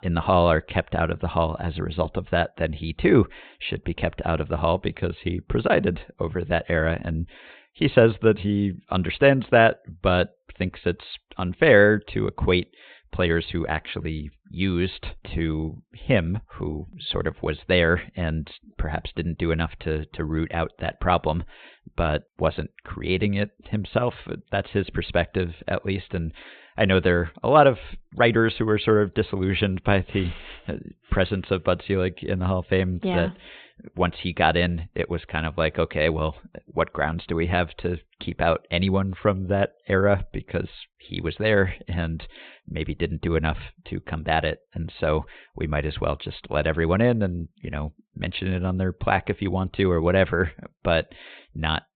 in the hall or kept out of the hall as a result of that then he too should be kept out of the hall because he presided over that era and he says that he understands that but thinks it's unfair to equate players who actually used to him who sort of was there and perhaps didn't do enough to to root out that problem but wasn't creating it himself that's his perspective at least and i know there're a lot of writers who are sort of disillusioned by the presence of Bud like in the hall of fame yeah. that once he got in, it was kind of like, okay, well, what grounds do we have to? keep out anyone from that era because he was there and maybe didn't do enough to combat it and so we might as well just let everyone in and you know mention it on their plaque if you want to or whatever but not